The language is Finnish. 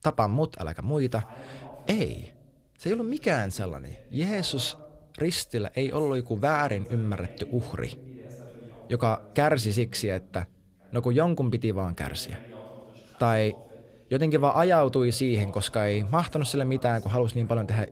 tapa mut, äläkä muita. Ei. Se ei ollut mikään sellainen. Jeesus ristillä ei ollut joku väärin ymmärretty uhri, joka kärsi siksi, että no kun jonkun piti vaan kärsiä. Tai Jotenkin vaan ajautui siihen, koska ei mahtanut sille mitään, kun halusi niin paljon tehdä